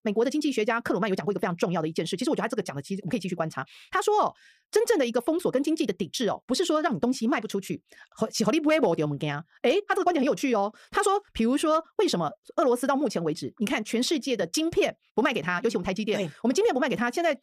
美国的经济学家克鲁曼有讲过一个非常重要的一件事，其实我觉得他这个讲的，其实我们可以继续观察。他说。真正的一个封锁跟经济的抵制哦，不是说让你东西卖不出去。诶、欸、他这个观点很有趣哦。他说，比如说，为什么俄罗斯到目前为止，你看全世界的晶片不卖给他，尤其我们台积电，我们晶片不卖给他。现在